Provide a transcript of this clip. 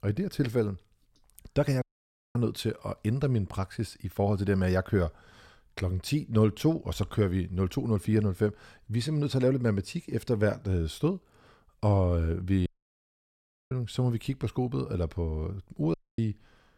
Og i det her tilfælde, der kan jeg jeg er nødt til at ændre min praksis i forhold til det med, at jeg kører klokken 10.02, og så kører vi 02.04.05. Vi er simpelthen nødt til at lave lidt matematik efter hvert stød, og vi genopdeling, så må vi kigge på skobet, eller på uret sige,